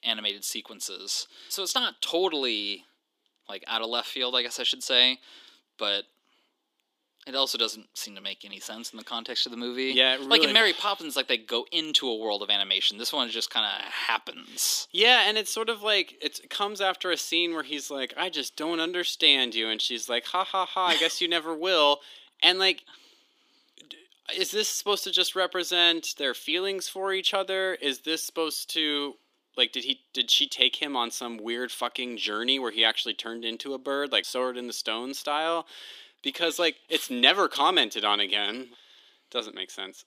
animated sequences. So it's not totally like out of left field, I guess I should say, but it also doesn't seem to make any sense in the context of the movie. Yeah, like in Mary Poppins, like they go into a world of animation. This one just kind of happens. Yeah, and it's sort of like it comes after a scene where he's like, I just don't understand you. And she's like, ha ha ha, I guess you never will. And like is this supposed to just represent their feelings for each other is this supposed to like did he did she take him on some weird fucking journey where he actually turned into a bird like sword in the stone style because like it's never commented on again doesn't make sense